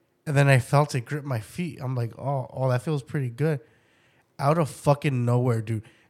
And then I felt it grip my feet. I'm like, oh, oh, that feels pretty good. Out of fucking nowhere, dude.